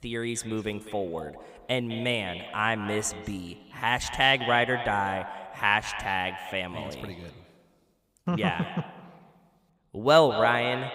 moving forward. And man, I miss B. Hashtag ride or die, hashtag family. That's pretty good. Yeah. well, Ryan,